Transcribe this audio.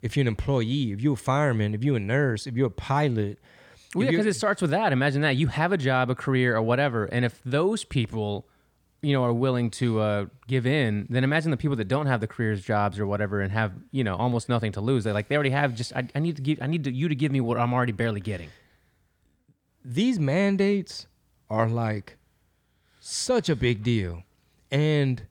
if you're an employee, if you're a fireman, if you're a nurse, if you're a pilot. Because well, yeah, it starts with that. Imagine that you have a job, a career or whatever. And if those people you know, are willing to uh, give in, then imagine the people that don't have the careers, jobs or whatever and have you know, almost nothing to lose. they like, they already have just I, I need, to give, I need to, you to give me what I'm already barely getting. These mandates are, like, such a big deal. And,